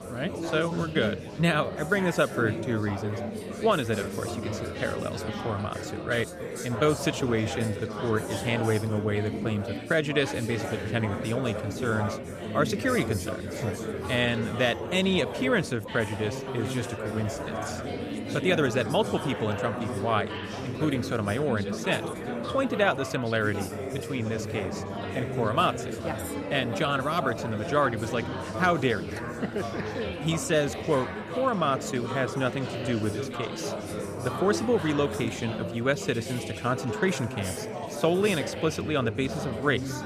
right? so mm-hmm. we're good now i bring this up for two reasons one is that of course you can see the parallels with korematsu right in both situations the court is hand waving away the claims of prejudice and basically pretending that the only concerns are security concerns right. and that any appearance of prejudice is just a coincidence but the other is that multiple people in trump v hawaii including sotomayor and in dissent pointed out the similarity between this case and Korematsu, yes, and John Roberts in the majority was like, "How dare you?" he says, "Quote: Korematsu has nothing to do with this case. The forcible relocation of U.S. citizens to concentration camps solely and explicitly on the basis of race